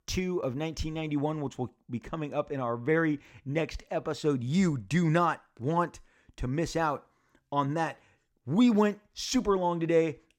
two of 1991, which will be coming up in our very next episode. You do not want to miss out on that. We went super long today.